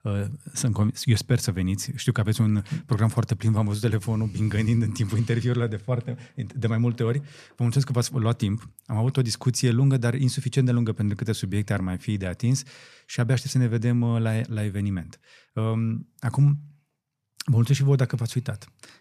eu sper să veniți, știu că aveți un program foarte plin, v-am văzut telefonul bingănind în timpul interviurilor de, foarte, de mai multe ori. Vă mulțumesc că v-ați luat timp, am avut o discuție lungă, dar insuficient de lungă pentru câte subiecte ar mai fi de atins și abia aștept să ne vedem la, la eveniment. Acum, Vă mulțumesc și vouă dacă v-ați uitat.